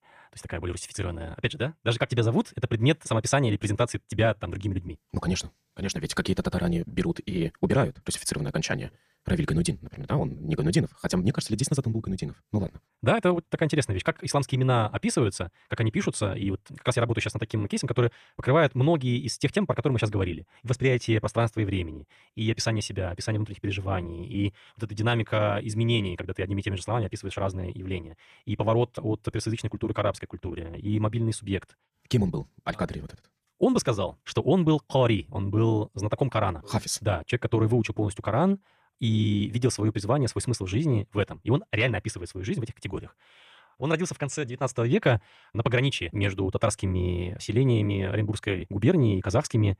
То есть такая более русифицированная. Опять же, да? Даже как тебя зовут, это предмет самоописания или презентации тебя там другими людьми. Ну, конечно. Конечно, ведь какие-то татары они берут и убирают русифицированное окончание. Равиль Ганудин, например, да? Он не Ганудинов. Хотя, мне кажется, лет 10 назад он был Ганудинов. Ну, ладно. Да, это вот такая интересная вещь. Как исламские имена описываются, как они пишутся, и вот как раз я работаю сейчас над таким кейсом, который покрывает многие из тех тем, про которые мы сейчас говорили. Восприятие пространства и времени, и описание себя, описание внутренних переживаний, и вот эта динамика изменений, когда ты одними и теми же словами описываешь разные явления и поворот от персоязычной культуры к арабской культуре, и мобильный субъект. Кем он был? Аль-Кадри а, вот этот. Он бы сказал, что он был Кори, он был знатоком Корана. Хафис. Да, человек, который выучил полностью Коран и видел свое призвание, свой смысл в жизни в этом. И он реально описывает свою жизнь в этих категориях. Он родился в конце 19 века на пограничье между татарскими селениями Оренбургской губернии и казахскими